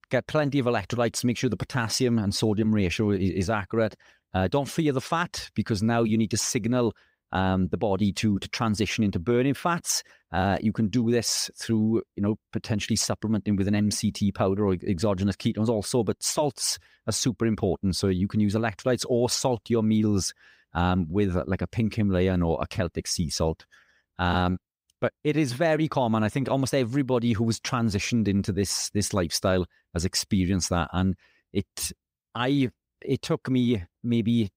Get plenty of electrolytes. Make sure the potassium and sodium ratio is accurate. Uh, don't fear the fat because now you need to signal um, the body to to transition into burning fats. Uh, you can do this through you know potentially supplementing with an MCT powder or exogenous ketones also. But salts are super important, so you can use electrolytes or salt your meals um, with like a pink Himalayan or a Celtic sea salt. Um, but it is very common. I think almost everybody who was transitioned into this this lifestyle has experienced that. And it, I, it took me maybe